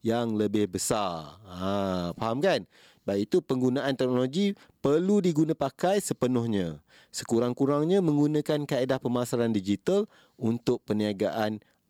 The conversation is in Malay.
yang lebih besar. Ha, faham kan? Oleh itu penggunaan teknologi perlu diguna pakai sepenuhnya. Sekurang-kurangnya menggunakan kaedah pemasaran digital untuk perniagaan